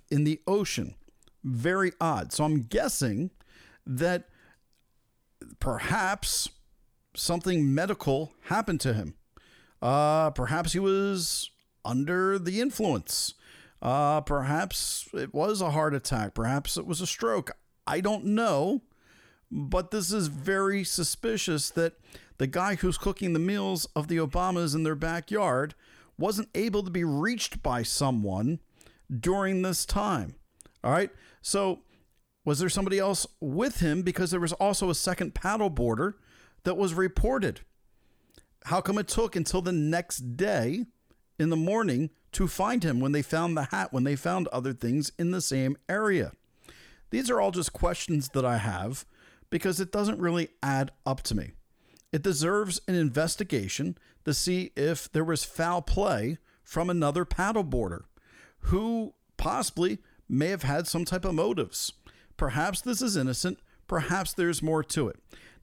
in the ocean. Very odd. So I'm guessing that perhaps something medical happened to him. Uh, perhaps he was under the influence. Uh, perhaps it was a heart attack. Perhaps it was a stroke. I don't know, but this is very suspicious that the guy who's cooking the meals of the Obamas in their backyard wasn't able to be reached by someone during this time. All right, so was there somebody else with him? Because there was also a second paddle boarder that was reported. How come it took until the next day in the morning to find him when they found the hat, when they found other things in the same area? These are all just questions that I have because it doesn't really add up to me. It deserves an investigation to see if there was foul play from another paddle boarder who possibly may have had some type of motives. Perhaps this is innocent. Perhaps there's more to it.